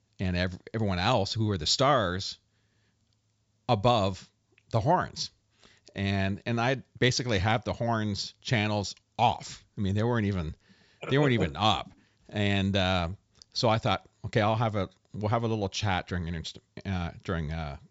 and ev- everyone else who were the stars above the horns and and I basically have the horns channels off I mean they weren't even they weren't even up and uh, so I thought okay I'll have a we'll have a little chat during interst- uh, during uh